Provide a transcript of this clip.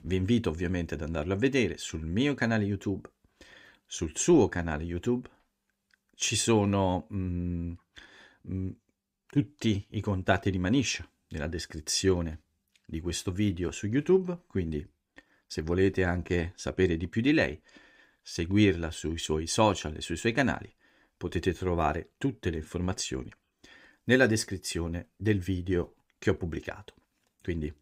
Vi invito ovviamente ad andarlo a vedere sul mio canale YouTube. Sul suo canale YouTube ci sono mm, mm, tutti i contatti di Manisha nella descrizione di questo video su YouTube, quindi se volete anche sapere di più di lei, seguirla sui suoi social e sui suoi canali, potete trovare tutte le informazioni nella descrizione del video che ho pubblicato. Quindi